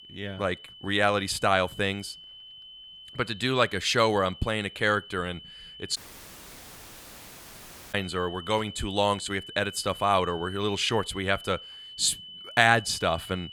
yeah like reality style things. But to do like a show where I'm playing a character and it's lines or we're going too long so we have to edit stuff out or we're a little short so we have to add stuff. And